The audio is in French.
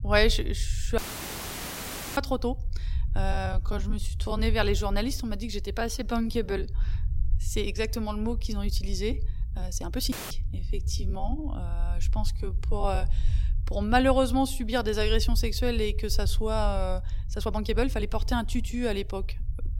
Ouais, je, je suis mois trop tôt. Euh, quand je me suis tournée vers les journalistes, on m'a dit que je j'étais pas assez bankable. C'est exactement le mot qu'ils ont utilisé. Euh, c'est un peu cynique, effectivement. Euh, je pense que pour, euh, pour malheureusement subir des agressions sexuelles et que ça soit euh, ça soit bankable, fallait porter un tutu à l'époque